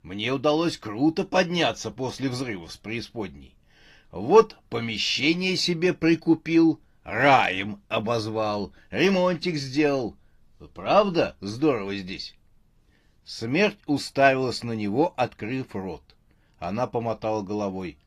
Мне удалось круто подняться после взрывов с преисподней. Вот помещение себе прикупил, раем обозвал, ремонтик сделал. Правда? Здорово здесь. Смерть уставилась на него, открыв рот. Она помотала головой.